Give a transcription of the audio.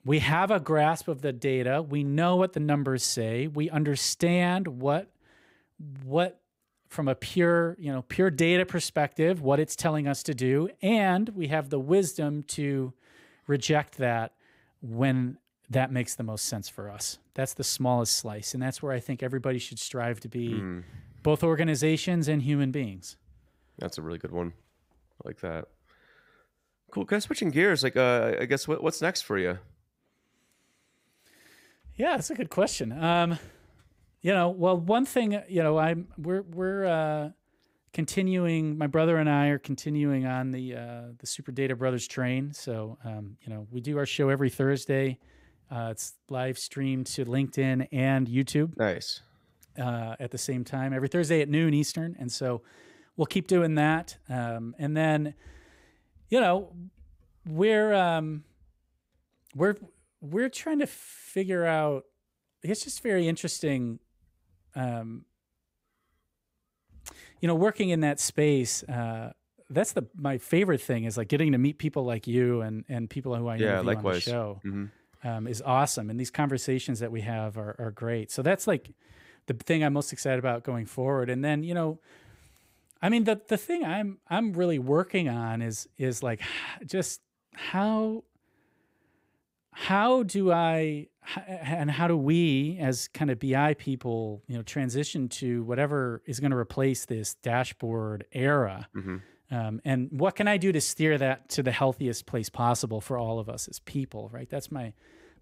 We have a grasp of the data. We know what the numbers say. We understand what, what, from a pure, you know, pure data perspective, what it's telling us to do. And we have the wisdom to reject that when that makes the most sense for us. That's the smallest slice, and that's where I think everybody should strive to be. Mm both organizations and human beings that's a really good one I like that cool of switching gears like uh, i guess what, what's next for you yeah that's a good question um you know well one thing you know i'm we're we're uh continuing my brother and i are continuing on the uh the super data brothers train so um you know we do our show every thursday uh it's live streamed to linkedin and youtube nice uh, at the same time every Thursday at noon eastern and so we'll keep doing that um and then you know we're um we're we're trying to figure out it's just very interesting um you know working in that space uh that's the my favorite thing is like getting to meet people like you and and people who I yeah, know likewise. on the show mm-hmm. um, is awesome and these conversations that we have are are great so that's like the thing I'm most excited about going forward, and then you know, I mean, the the thing I'm I'm really working on is is like, just how how do I and how do we as kind of BI people, you know, transition to whatever is going to replace this dashboard era, mm-hmm. um, and what can I do to steer that to the healthiest place possible for all of us as people, right? That's my